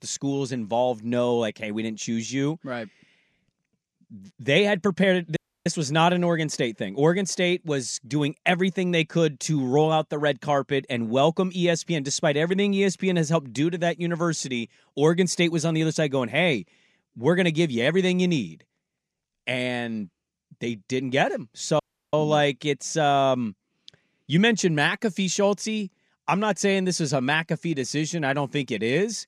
schools involved know, like, "Hey, we didn't choose you." Right. They had prepared. This was not an Oregon State thing. Oregon State was doing everything they could to roll out the red carpet and welcome ESPN. Despite everything ESPN has helped do to that university, Oregon State was on the other side, going, "Hey, we're going to give you everything you need." And they didn't get him. So, mm-hmm. like, it's um, you mentioned McAfee Schultzy. I'm not saying this is a McAfee decision. I don't think it is.